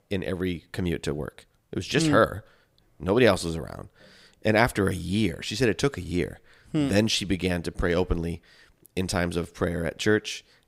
in every commute to work. It was just mm-hmm. her. Nobody else was around. And after a year, she said it took a year. Mm-hmm. Then she began to pray openly in times of prayer at church